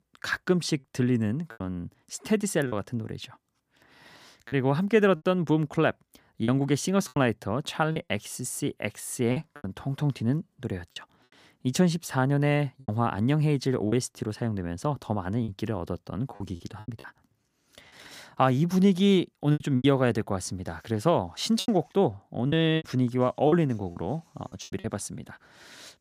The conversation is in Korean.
가끔씩 들리는 그런 스테디셀러 같은 노래죠 그리고 함께 들었던 붐 클랩 영국의 싱어송라이터 찰리 XCX의 그런 통통 튀는 노래였죠. 2014년에 영화 안녕 헤이즐 OST로 사용되면서 더 많은 인기를 얻었던 곡이기도 합니다. 아, 이 분위기 오늘 좀 이어가야 될것 같습니다. 그래서 신청곡도 오늘 분위기와 어울리는 곡으로 준비를 해 봤습니다.